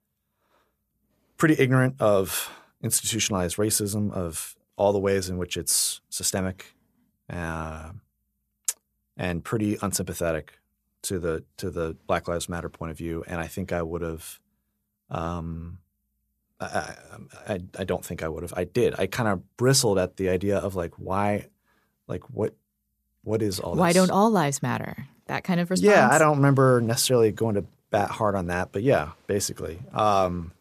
pretty ignorant of institutionalized racism of. All the ways in which it's systemic, uh, and pretty unsympathetic to the to the Black Lives Matter point of view, and I think I would have. Um, I, I, I don't think I would have. I did. I kind of bristled at the idea of like why, like what, what is all? Why this? Why don't all lives matter? That kind of response. Yeah, I don't remember necessarily going to bat hard on that, but yeah, basically. Um,